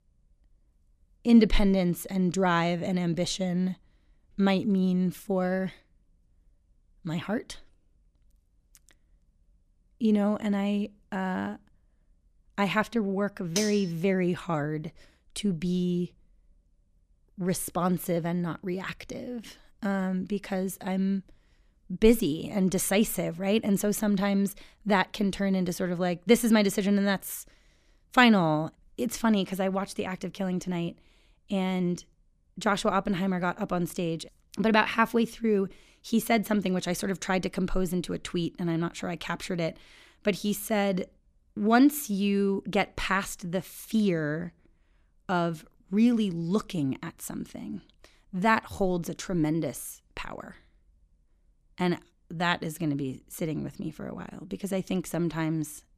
independence and drive and ambition might mean for my heart, you know, and I, uh, I have to work very, very hard to be responsive and not reactive, um, because I'm busy and decisive, right? And so sometimes that can turn into sort of like, this is my decision and that's final. It's funny because I watched the Act of Killing tonight, and. Joshua Oppenheimer got up on stage, but about halfway through, he said something which I sort of tried to compose into a tweet, and I'm not sure I captured it. But he said, Once you get past the fear of really looking at something, that holds a tremendous power. And that is going to be sitting with me for a while because I think sometimes